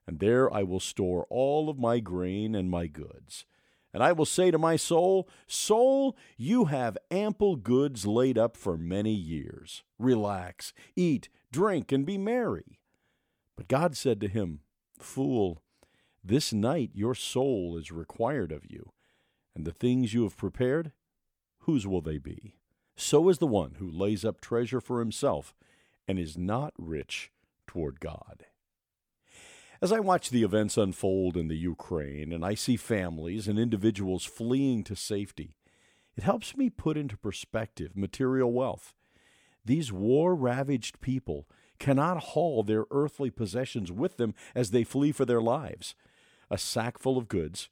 And there I will store all of my grain and my goods. And I will say to my soul, Soul, you have ample goods laid up for many years. Relax, eat, drink, and be merry. But God said to him, Fool, this night your soul is required of you. And the things you have prepared, whose will they be? So is the one who lays up treasure for himself and is not rich toward God. As I watch the events unfold in the Ukraine and I see families and individuals fleeing to safety, it helps me put into perspective material wealth. These war-ravaged people cannot haul their earthly possessions with them as they flee for their lives. A sack full of goods,